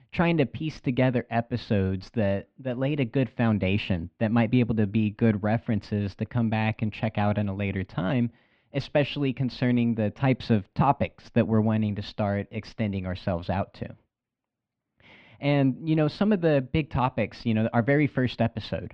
trying to piece together episodes that that laid a good foundation that might be able to be good references to come back and check out in a later time, especially concerning the types of topics that we're wanting to start extending ourselves out to. And you know some of the big topics. You know our very first episode